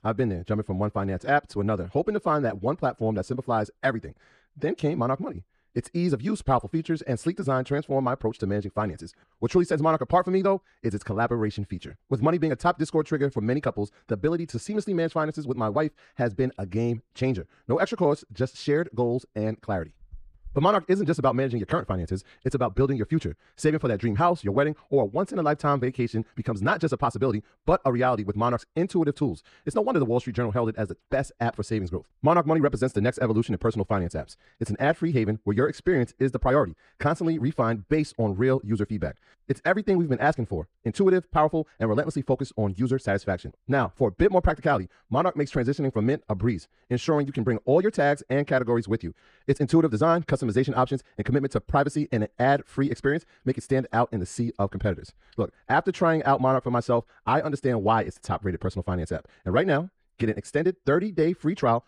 I've been there, jumping from one finance app to another, hoping to find that one platform that simplifies everything. Then came Monarch Money. Its ease of use, powerful features, and sleek design transformed my approach to managing finances. What truly sets Monarch apart for me, though, is its collaboration feature. With money being a top Discord trigger for many couples, the ability to seamlessly manage finances with my wife has been a game changer. No extra costs, just shared goals and clarity. But Monarch isn't just about managing your current finances, it's about building your future. Saving for that dream house, your wedding, or a once in a lifetime vacation becomes not just a possibility. But a reality with Monarch's intuitive tools. It's no wonder the Wall Street Journal held it as the best app for savings growth. Monarch Money represents the next evolution in personal finance apps. It's an ad free haven where your experience is the priority, constantly refined based on real user feedback. It's everything we've been asking for intuitive, powerful, and relentlessly focused on user satisfaction. Now, for a bit more practicality, Monarch makes transitioning from Mint a breeze ensuring you can bring all your tags and categories with you. Its intuitive design, customization options, and commitment to privacy and an ad-free experience make it stand out in the sea of competitors. Look, after trying out Monarch for myself, I understand why it's the top-rated personal finance app. And right now, get an extended 30-day free trial